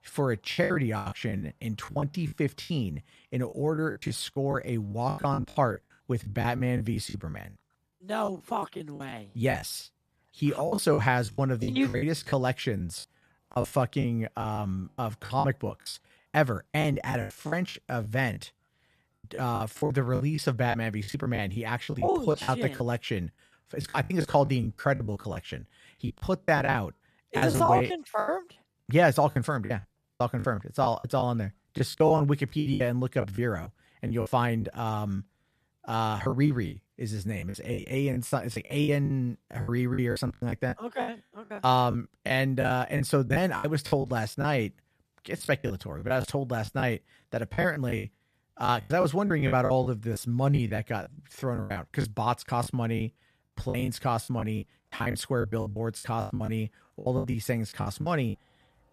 for a charity auction in twenty fifteen in order to score a walk on part with Batman v Superman. No fucking way. Yes. He also has one of the you... greatest collections of fucking um of comic books ever. And at a French event uh for the release of Batman v Superman, he actually Holy put shit. out the collection. It's, I think it's called the Incredible Collection. He put that out. Is as this a all way... confirmed? Yeah, it's all confirmed, yeah. It's all confirmed. It's all it's all on there. Just go on Wikipedia and look up Vero, and you'll find um uh, Hariri is his name. It's A A and it's like A N Hariri or something like that. Okay, okay. Um, and uh, and so then I was told last night. It's speculatory, but I was told last night that apparently, because uh, I was wondering about all of this money that got thrown around, because bots cost money, planes cost money, Times Square billboards cost money, all of these things cost money.